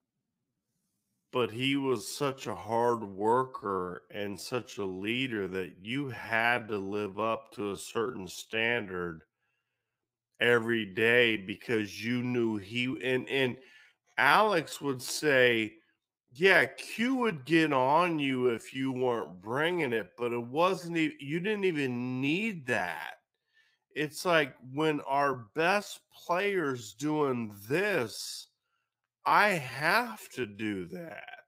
but he was such a hard worker and such a leader that you had to live up to a certain standard every day because you knew he and and alex would say yeah, Q would get on you if you weren't bringing it, but it wasn't even you didn't even need that. It's like when our best players doing this, I have to do that.